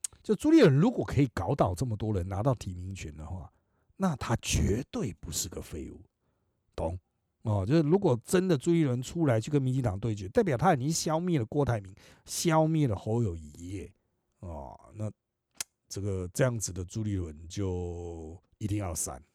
，就朱立伦如果可以搞倒这么多人拿到提名权的话，那他绝对不是个废物，懂？哦，就是如果真的朱立伦出来去跟民进党对决，代表他已经消灭了郭台铭，消灭了侯友谊。哦，那。这个这样子的朱立伦就一定要闪